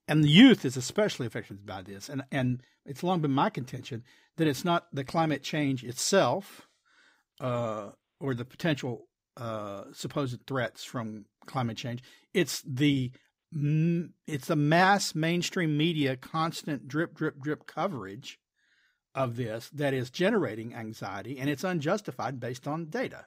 and the youth is especially affected by this. and And it's long been my contention that it's not the climate change itself, uh, or the potential uh, supposed threats from climate change. It's the it's the mass mainstream media constant drip, drip, drip coverage of this that is generating anxiety and it's unjustified based on data